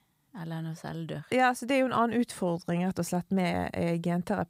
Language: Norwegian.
Eller når dør. Ja, Det er jo en annen utfordring rett og slett, med eh,